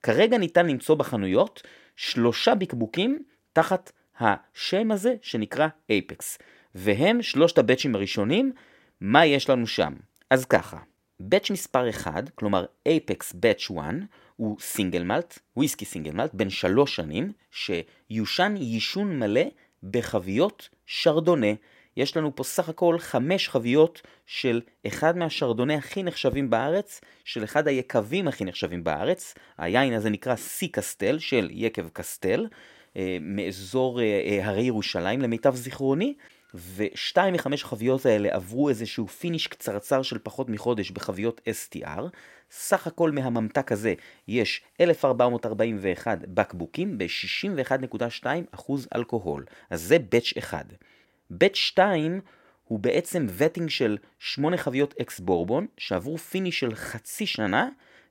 כרגע ניתן למצוא בחנויות שלושה בקבוקים תחת השם הזה שנקרא Apex והם שלושת הבאצ'ים הראשונים מה יש לנו שם אז ככה, באץ' מספר 1 כלומר Apex Batch 1 הוא סינגלמאלט, וויסקי סינגלמאלט, בן שלוש שנים, שיושן יישון מלא בחביות שרדונה, יש לנו פה סך הכל חמש חביות של אחד מהשרדונה הכי נחשבים בארץ, של אחד היקבים הכי נחשבים בארץ. היין הזה נקרא סי קסטל של יקב קסטל, מאזור הרי ירושלים למיטב זיכרוני, ושתיים מחמש החביות האלה עברו איזשהו פיניש קצרצר של פחות מחודש בחביות STR. סך הכל מהממתק הזה יש 1441 בקבוקים ב-61.2% אלכוהול, אז זה באץ' 1. באץ' 2 הוא בעצם וטינג של 8 חוויות אקס בורבון שעברו פיני של חצי שנה